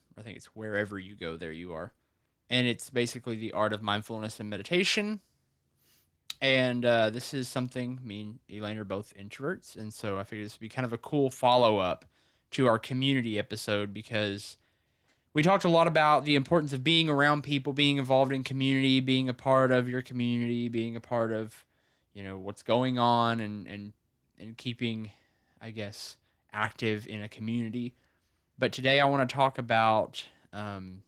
uh, I think it's Wherever You Go, There You Are. And it's basically the art of mindfulness and meditation. And uh, this is something, me and Elaine are both introverts. And so I figured this would be kind of a cool follow up. To our community episode because we talked a lot about the importance of being around people, being involved in community, being a part of your community, being a part of you know what's going on, and, and, and keeping I guess active in a community. But today I want to talk about um,